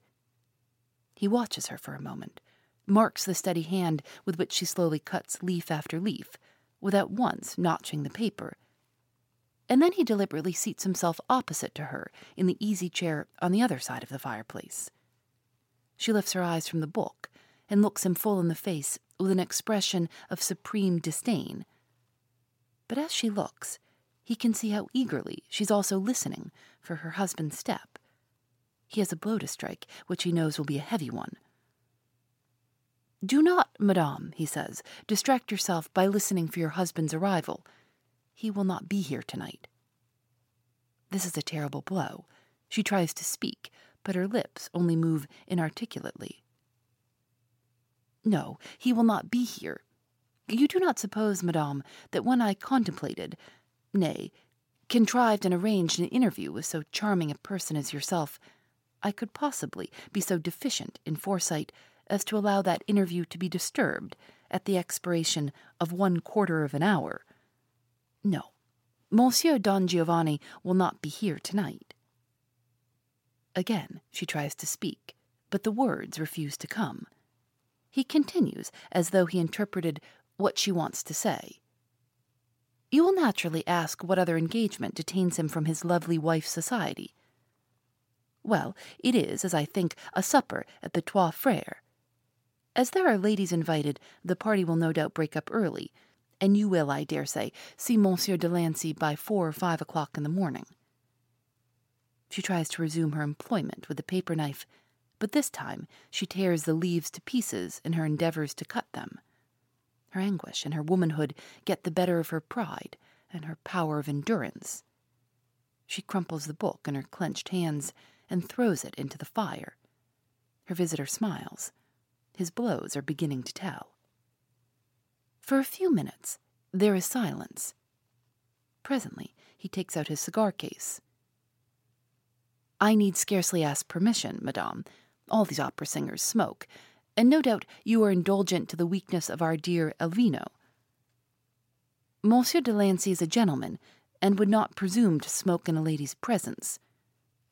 He watches her for a moment, marks the steady hand with which she slowly cuts leaf after leaf. Without once notching the paper. And then he deliberately seats himself opposite to her in the easy chair on the other side of the fireplace. She lifts her eyes from the book and looks him full in the face with an expression of supreme disdain. But as she looks, he can see how eagerly she's also listening for her husband's step. He has a blow to strike, which he knows will be a heavy one. Do not, Madame, he says, distract yourself by listening for your husband's arrival. He will not be here tonight. This is a terrible blow. She tries to speak, but her lips only move inarticulately. No, he will not be here. You do not suppose, Madame, that when I contemplated, nay, contrived and arranged an interview with so charming a person as yourself, I could possibly be so deficient in foresight. As to allow that interview to be disturbed at the expiration of one quarter of an hour. No, Monsieur Don Giovanni will not be here to night. Again she tries to speak, but the words refuse to come. He continues, as though he interpreted what she wants to say. You will naturally ask what other engagement detains him from his lovely wife's society. Well, it is, as I think, a supper at the Trois Freres. As there are ladies invited, the party will no doubt break up early, and you will, I dare say, see Monsieur Delancey by four or five o'clock in the morning. She tries to resume her employment with the paper knife, but this time she tears the leaves to pieces in her endeavors to cut them. Her anguish and her womanhood get the better of her pride and her power of endurance. She crumples the book in her clenched hands and throws it into the fire. Her visitor smiles his blows are beginning to tell for a few minutes there is silence presently he takes out his cigar case i need scarcely ask permission madame all these opera singers smoke and no doubt you are indulgent to the weakness of our dear elvino monsieur de lancy is a gentleman and would not presume to smoke in a lady's presence.